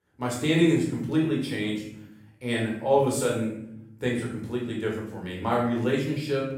my standing has completely changed, and all of a sudden, Things are completely different for me. My relationship